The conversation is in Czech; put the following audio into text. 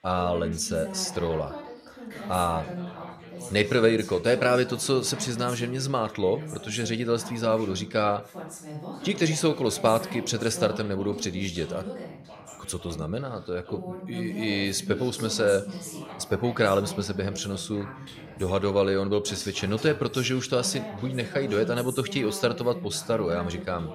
a Lence Strola. A nejprve, Jirko, to je právě to, co se přiznám, že mě zmátlo, protože ředitelství závodu říká, ti, kteří jsou okolo zpátky, před restartem nebudou předjíždět. A co to znamená? To jako, i, i, s Pepou jsme se, s Pepou Králem jsme se během přenosu dohadovali, on byl přesvědčen, no to je proto, že už to asi buď nechají dojet, anebo to chtějí odstartovat po staru. Já mu říkám,